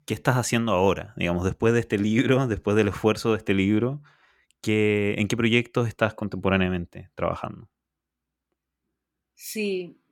qué estás haciendo ahora, digamos, después de este libro, después del esfuerzo de este libro, que, ¿en qué proyectos estás contemporáneamente trabajando? Sí,